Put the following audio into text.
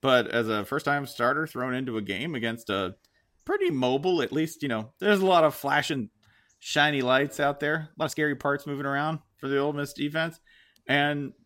But as a first time starter thrown into a game against a pretty mobile, at least, you know, there's a lot of flashing shiny lights out there, a lot of scary parts moving around for the Old Miss defense. And